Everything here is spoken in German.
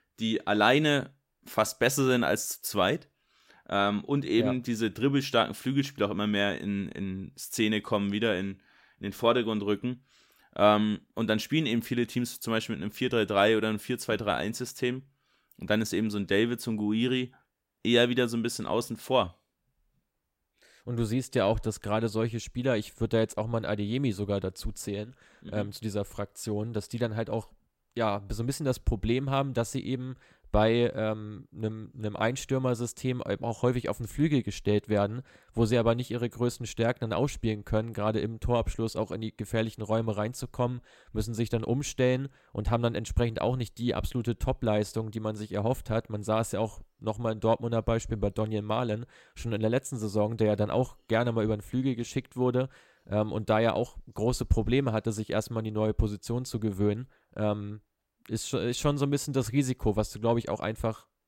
die alleine fast besser sind als zu zweit ähm, und eben ja. diese dribbelstarken Flügelspieler auch immer mehr in, in Szene kommen, wieder in, in den Vordergrund rücken. Um, und dann spielen eben viele Teams zum Beispiel mit einem 4-3-3 oder einem 4-2-3-1-System. Und dann ist eben so ein David zum so Guiri eher wieder so ein bisschen außen vor. Und du siehst ja auch, dass gerade solche Spieler, ich würde da jetzt auch mal ein Adeyemi sogar dazu zählen, mhm. ähm, zu dieser Fraktion, dass die dann halt auch. Ja, so ein bisschen das Problem haben, dass sie eben bei einem ähm, Einstürmersystem eben auch häufig auf den Flügel gestellt werden, wo sie aber nicht ihre größten Stärken dann ausspielen können, gerade im Torabschluss auch in die gefährlichen Räume reinzukommen, müssen sich dann umstellen und haben dann entsprechend auch nicht die absolute Topleistung, die man sich erhofft hat. Man sah es ja auch nochmal in Dortmunder Beispiel bei Donjen Mahlen schon in der letzten Saison, der ja dann auch gerne mal über den Flügel geschickt wurde ähm, und da ja auch große Probleme hatte, sich erstmal an die neue Position zu gewöhnen. Ähm, ist, schon, ist schon so ein bisschen das Risiko, was du, glaube ich, auch einfach